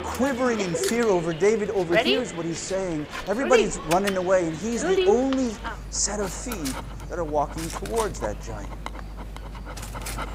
quivering in fear over david overhears what he's saying everybody's running away and he's the only set of feet that are walking towards that giant